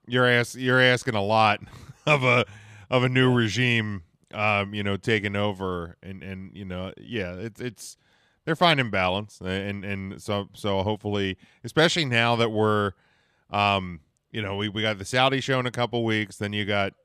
you're ass you're asking a lot of a of a new regime, um, you know, taking over and and you know yeah it, it's it's. They're finding balance, and and so, so hopefully, especially now that we're, um, you know, we, we got the Saudi show in a couple weeks. Then you got